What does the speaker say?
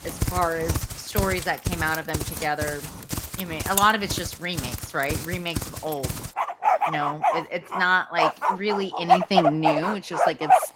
as far as stories that came out of them together you mean a lot of it's just remakes right remakes of old you know it, it's not like really anything new it's just like it's